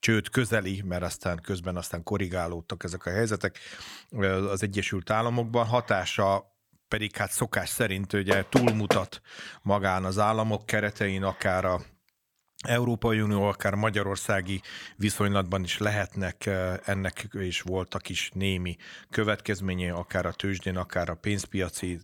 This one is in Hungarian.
csőd közeli, mert aztán közben aztán korrigálódtak ezek a helyzetek az Egyesült Államokban. Hatása pedig hát szokás szerint ugye túlmutat magán az államok keretein, akár a Európai Unió, akár Magyarországi viszonylatban is lehetnek ennek, és voltak is némi következménye, akár a tőzsdén, akár a pénzpiaci